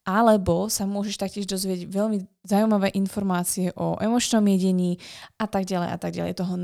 alebo sa môžeš taktiež dozvieť veľmi zaujímavé informácie o emočnom jedení a tak ďalej a tak ďalej, toho